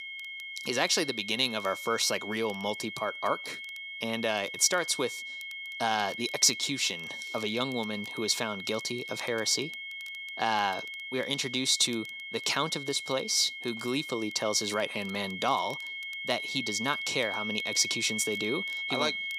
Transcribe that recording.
Is actually the beginning of our first, like, real multi part arc. And uh, it starts with uh, the execution of a young woman who is found guilty of heresy. Uh, We are introduced to the count of this place who gleefully tells his right hand man, Dahl, that he does not care how many executions they do. I like,